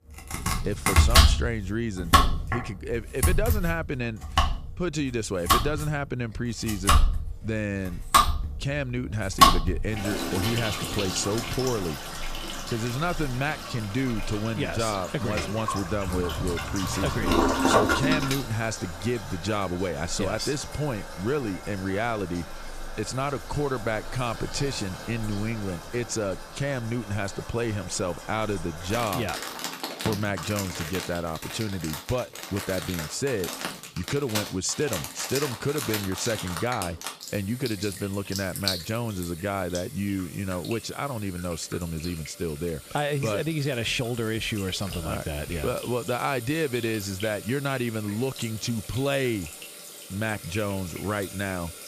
if for some strange reason he could if, if it doesn't happen and put it to you this way, if it doesn't happen in preseason, then Cam Newton has to either get injured or he has to play so poorly. Because there's nothing Mac can do to win yes, the job once once we're done with, with preseason. Agreed. So Cam Newton has to give the job away. so yes. at this point, really in reality, it's not a quarterback competition in new england it's a cam newton has to play himself out of the job yeah. for mac jones to get that opportunity but with that being said you could have went with stidham stidham could have been your second guy and you could have just been looking at mac jones as a guy that you you know which i don't even know stidham is even still there i, he's, but, I think he's got a shoulder issue or something like right. that yeah well, well the idea of it is is that you're not even looking to play mac jones right now